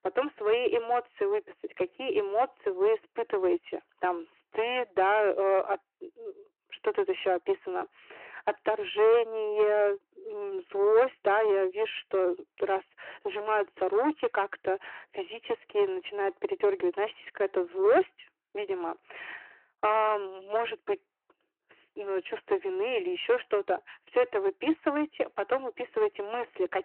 потом свои эмоции выписать, какие эмоции вы испытываете, там, стыд, да, э, от что тут еще описано? Отторжение, злость, да, я вижу, что раз сжимаются руки, как-то физически начинают передергивать, значит, есть какая-то злость, видимо, может быть, чувство вины или еще что-то. Все это выписываете, потом выписываете мысли,